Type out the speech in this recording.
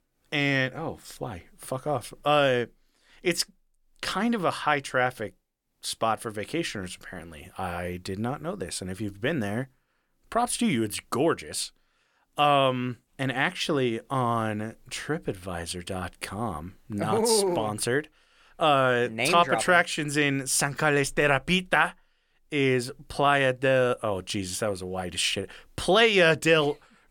and oh fly fuck off. Uh, it's kind of a high traffic spot for vacationers apparently i did not know this and if you've been there props to you it's gorgeous um, and actually on tripadvisor.com not Ooh. sponsored uh, top dropping. attractions in san carlos terapita is playa del oh jesus that was a wide shit playa del